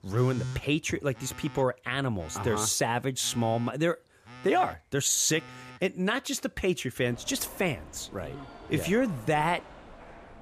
ruin the patriot. Like these people are animals. Uh-huh. They're savage, small. They're they are. They're sick, and not just the patriot fans. Just fans, right? Mm-hmm. If yeah. you're that,